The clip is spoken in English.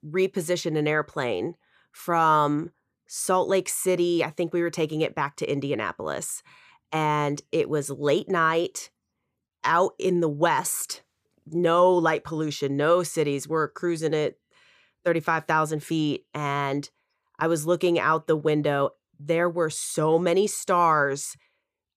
reposition an airplane from Salt Lake City. I think we were taking it back to Indianapolis and it was late night out in the West, no light pollution, no cities. We're cruising at 35,000 feet and I was looking out the window. There were so many stars.